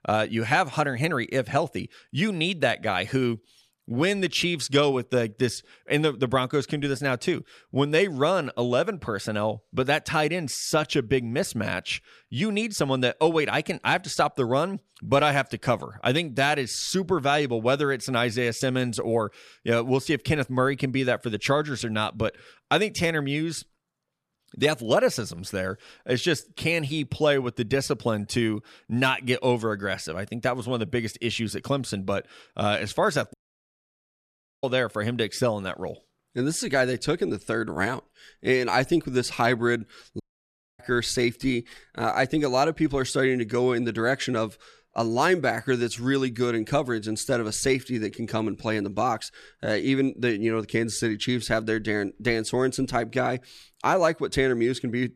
Uh, you have Hunter Henry, if healthy. You need that guy who when the chiefs go with like this and the, the broncos can do this now too when they run 11 personnel but that tied in such a big mismatch you need someone that oh wait i can i have to stop the run but i have to cover i think that is super valuable whether it's an isaiah simmons or you know, we'll see if kenneth murray can be that for the chargers or not but i think tanner Muse. The athleticism's there. It's just, can he play with the discipline to not get over aggressive? I think that was one of the biggest issues at Clemson. But uh, as far as athleticism all there for him to excel in that role. And this is a guy they took in the third round. And I think with this hybrid linebacker safety, uh, I think a lot of people are starting to go in the direction of. A linebacker that's really good in coverage, instead of a safety that can come and play in the box. Uh, even the you know the Kansas City Chiefs have their Darren Dan Sorensen type guy. I like what Tanner Muse can be